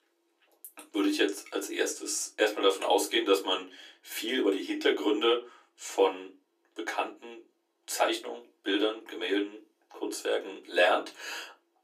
würde ich jetzt als erstes erstmal davon ausgehen, dass man viel über die Hintergründe von bekannten Zeichnungen, Bildern, Gemälden, Kunstwerken lernt.